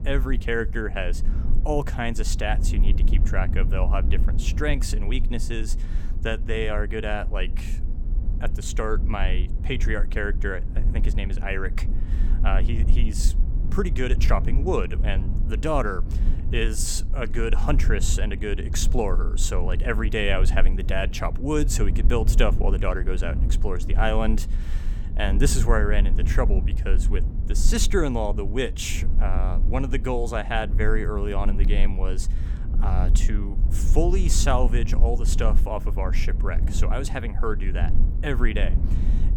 every character has. All kinds of stats you need to keep track of. They'll have different strengths and weaknesses that they are good at. Like at the start, my patriarch character—I think his name is Irik. Uh, He—he's pretty good at chopping wood, and the daughter is a good huntress and a good explorer. So, like every day, I was having the dad chop wood so he could build stuff, while the daughter goes out and explores the island. And this is where I ran into trouble because with the sister in law, the witch, uh, one of the goals I had very early on in the game was uh, to fully salvage all the stuff off of our shipwreck. So I was having her do that every day.